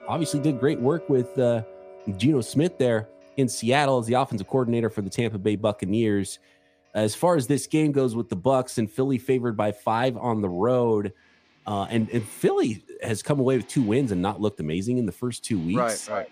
Obviously did great work with uh Gino Smith there in Seattle as the offensive coordinator for the Tampa Bay Buccaneers. As far as this game goes, with the Bucks and Philly favored by five on the road, uh, and and Philly has come away with two wins and not looked amazing in the first two weeks. Right,